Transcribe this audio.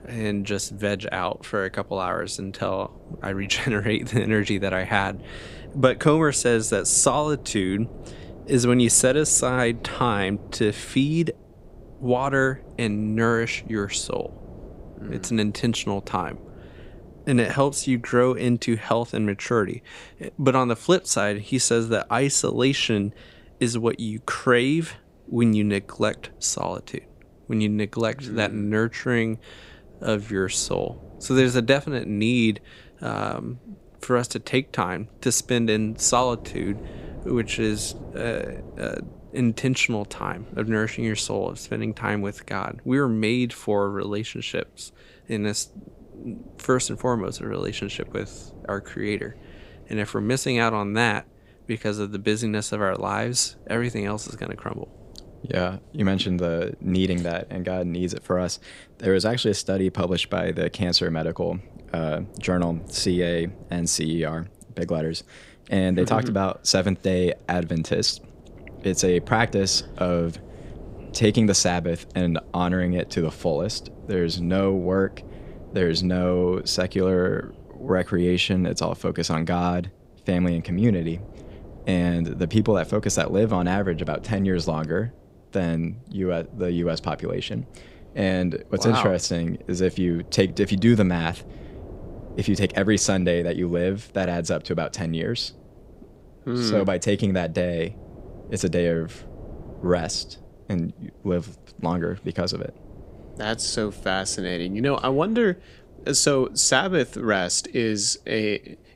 And just veg out for a couple hours until I regenerate the energy that I had. But Comer says that solitude is when you set aside time to feed, water, and nourish your soul. Mm. It's an intentional time and it helps you grow into health and maturity. But on the flip side, he says that isolation is what you crave when you neglect solitude, when you neglect mm. that nurturing of your soul so there's a definite need um, for us to take time to spend in solitude which is uh, uh, intentional time of nourishing your soul of spending time with god we are made for relationships in this first and foremost a relationship with our creator and if we're missing out on that because of the busyness of our lives everything else is going to crumble yeah, you mentioned the needing that and God needs it for us. There was actually a study published by the Cancer Medical uh, Journal, C A N C E R, big letters. And they talked about Seventh day Adventists. It's a practice of taking the Sabbath and honoring it to the fullest. There's no work, there's no secular recreation. It's all focused on God, family, and community. And the people that focus that live on average about 10 years longer. Than US, the US population. And what's wow. interesting is if you take if you do the math, if you take every Sunday that you live, that adds up to about 10 years. Hmm. So by taking that day, it's a day of rest and you live longer because of it. That's so fascinating. You know, I wonder, so Sabbath rest is a